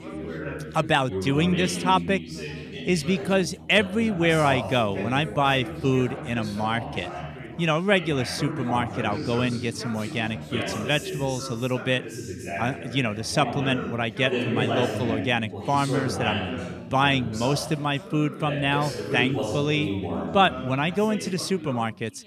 about doing this topic is because everywhere I go, when I buy food in a market, you know, a regular supermarket, I'll go in, get some organic fruits and vegetables, a little bit. Uh, you know, to supplement what I get from my local organic farmers that I'm buying most of my food from now, thankfully. But when I go into the supermarkets